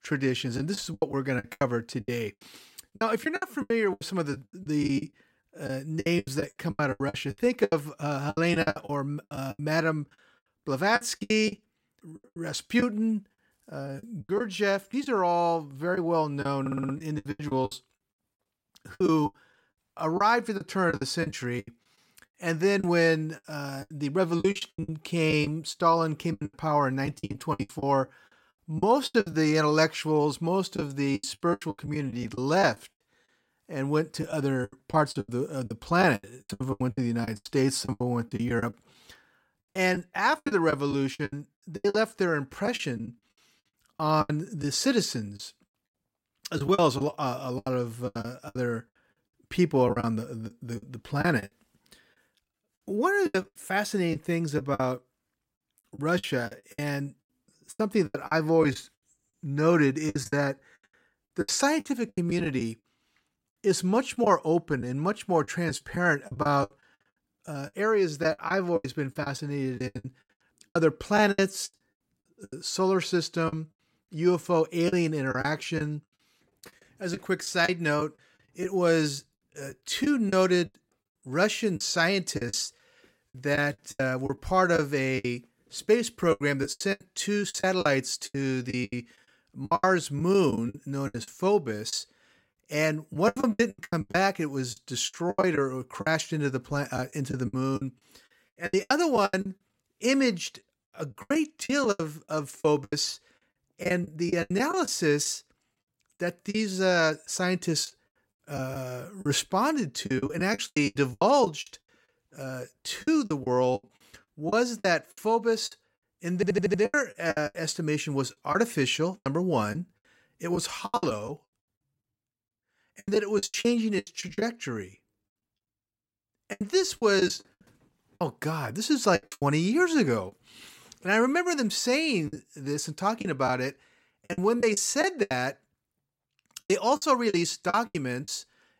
traditions. And this is what we're going to cover today. Now, if you're not familiar with some of the, the uh, names that come out of Russia, think of uh, Helena or uh, Madame Blavatsky, Rasputin, uh, Gurdjieff. These are all very well known individuals who arrived at the turn of the century. And then, when uh, the revolution came, Stalin came into power in 1924, most of the intellectuals, most of the spiritual community left and went to other parts of the, of the planet. Some of them went to the United States, some of them went to Europe. And after the revolution, they left their impression on the citizens, as well as a, a lot of uh, other people around the, the, the planet. One of the fascinating things about Russia, and something that I've always noted, is that the scientific community is much more open and much more transparent about uh, areas that I've always been fascinated in other planets, uh, solar system, UFO alien interaction. As a quick side note, it was uh, two noted Russian scientists. That uh, were part of a space program that sent two satellites to the Mars moon, known as Phobos, and one of them didn't come back; it was destroyed or crashed into the planet, uh, into the moon, and the other one imaged a great deal of of Phobos, and the analysis that these uh, scientists uh, responded to and actually divulged. Uh, to the world, was that Phobos, in their uh, estimation, was artificial, number one, it was hollow, and that it was changing its trajectory. And this was, oh God, this is like 20 years ago. And I remember them saying this and talking about it. And when they said that, they also released documents